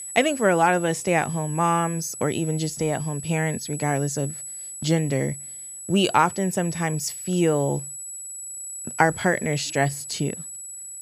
i think for a lot of us stay-at-home moms or even just stay-at-home parents regardless of gender we often sometimes feel our partners stressed too